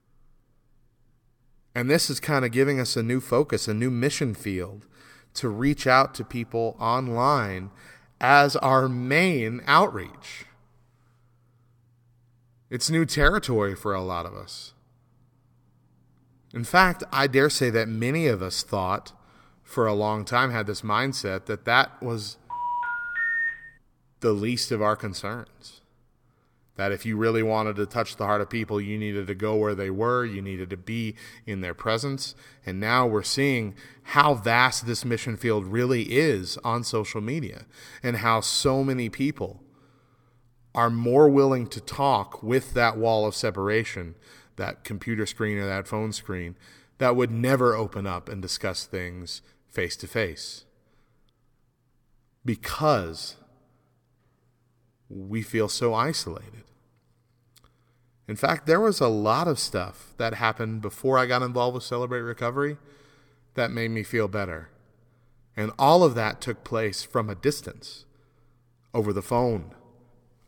And this is kind of giving us a new focus, a new mission field to reach out to people online as our main outreach. It's new territory for a lot of us. In fact, I dare say that many of us thought for a long time, had this mindset that that was the least of our concerns. That if you really wanted to touch the heart of people, you needed to go where they were, you needed to be in their presence. And now we're seeing how vast this mission field really is on social media and how so many people are more willing to talk with that wall of separation, that computer screen or that phone screen, that would never open up and discuss things face to face because we feel so isolated. In fact, there was a lot of stuff that happened before I got involved with Celebrate Recovery that made me feel better. And all of that took place from a distance, over the phone,